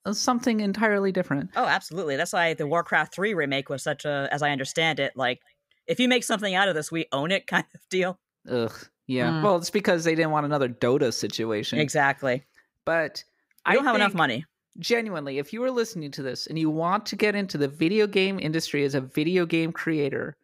something entirely different. Oh, absolutely. That's why the Warcraft 3 remake was such a, as I understand it, like if you make something out of this, we own it kind of deal. Ugh. Yeah. Mm. Well, it's because they didn't want another Dota situation. Exactly. But we I don't think, have enough money. Genuinely, if you are listening to this and you want to get into the video game industry as a video game creator,